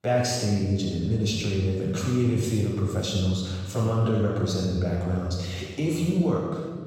backstage and administrative and creative theater professionals from underrepresented backgrounds. If you work